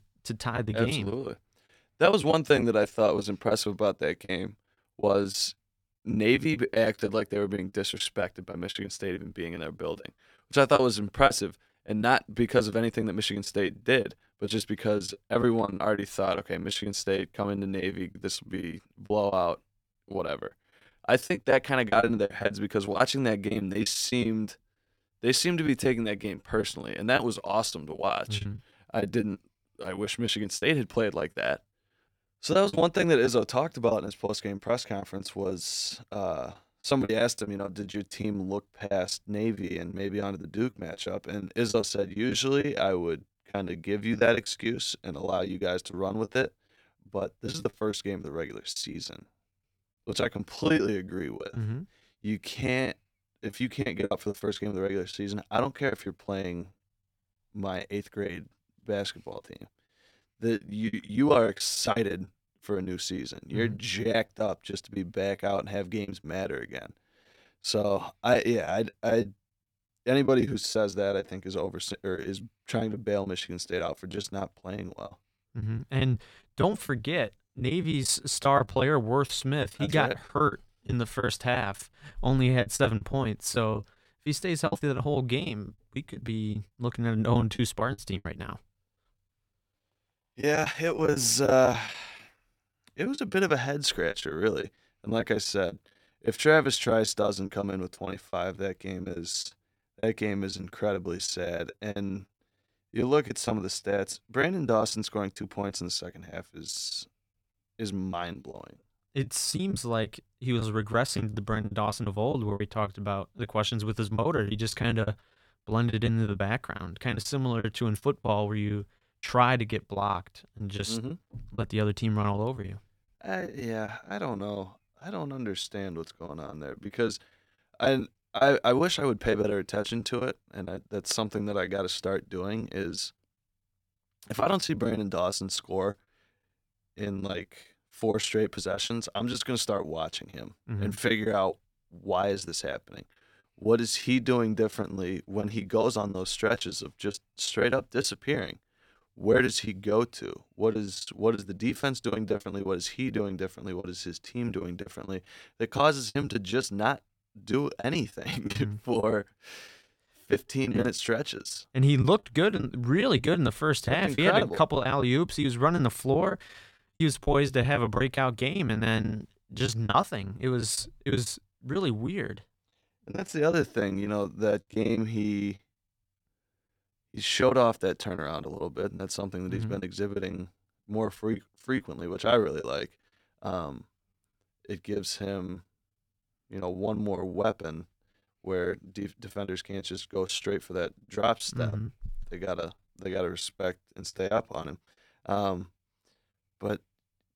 to tie the game absolutely that was one thing that i thought was impressive about that game was navy acted like they were being disrespected by michigan state even being in their building which i thought was impressive and not because of anything that michigan state did but just because everyone already thought okay michigan state come into navy this will be blowout whatever i think that kind of got into their heads because watching that game they seemed they seem to be taking that game personally, and that was awesome to watch. Mm-hmm. I didn't. I wish Michigan State had played like that. So that was one thing that Izzo talked about in his post game press conference. Was uh, somebody asked him, you know, did your team look past Navy and maybe onto the Duke matchup? And Izzo said, usually I would kind of give you that excuse and allow you guys to run with it, but this is the first game of the regular season, which I completely agree with. Mm-hmm. You can't. If you can't get out for the first game of the regular season, I don't care if you're playing my eighth grade basketball team. That you you are excited for a new season. You're mm-hmm. jacked up just to be back out and have games matter again. So I yeah I, I anybody who says that I think is over or is trying to bail Michigan State out for just not playing well. Mm-hmm. And don't forget Navy's star player Worth Smith. He That's got right. hurt in the first half, only had seven points. So if he stays healthy that whole game, we could be looking at an 0 two Spartans team right now. Yeah, it was uh, it was a bit of a head scratcher really. And like I said, if Travis Trice doesn't come in with twenty five, that game is that game is incredibly sad. And you look at some of the stats, Brandon Dawson scoring two points in the second half is is mind blowing it seems like he was regressing to the brandon dawson of old where we talked about the questions with his motor he just kind of blended it into the background kind of similar to in football where you try to get blocked and just mm-hmm. let the other team run all over you I, yeah i don't know i don't understand what's going on there because i, I, I wish i would pay better attention to it and I, that's something that i got to start doing is if i don't see brandon dawson score in like four straight possessions. I'm just going to start watching him mm-hmm. and figure out why is this happening? What is he doing differently when he goes on those stretches of just straight up disappearing? Where does he go to? What is what is the defense doing differently? What is he doing differently? What is his team doing differently that causes him to just not do anything mm-hmm. for 15-minute stretches? And he looked good and really good in the first looked half. Incredible. He had a couple alley-oops. He was running the floor he was poised to have a breakout game and then just nothing it was it was really weird and that's the other thing you know that game he he showed off that turnaround a little bit and that's something that he's mm-hmm. been exhibiting more free- frequently which i really like um it gives him you know one more weapon where def- defenders can't just go straight for that drop step mm-hmm. they gotta they gotta respect and stay up on him um but